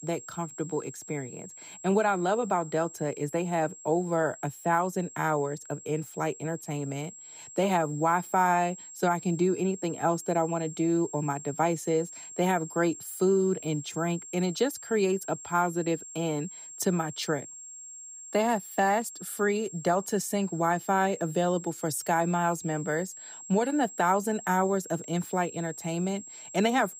that comfortable experience and what i love about delta is they have over a thousand hours of in-flight entertainment they have wi-fi so i can do anything else that i want to do on my devices they have great food and drink and it just creates a positive end to my trip they have fast free delta sync wi-fi available for skymiles members more than a thousand hours of in-flight entertainment and they have